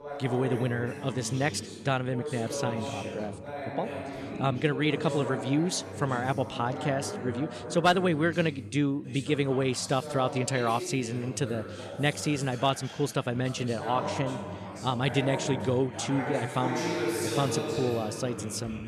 give away the winner of this next Donovan McNabb signed autographed football. I'm going to read a couple of reviews from our Apple Podcast review. So, by the way, we're going to do be giving away stuff throughout the entire offseason into the next season. I bought some cool stuff I mentioned at auction. Um, I didn't actually go to. I found. I found some cool uh, sites and some